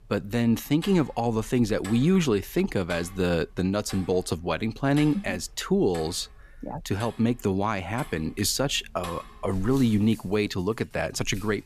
But then thinking of all the things that we usually think of as the the nuts and bolts of wedding planning mm-hmm. as tools yeah. to help make the why happen is such a, a really unique way to look at that, it's such a great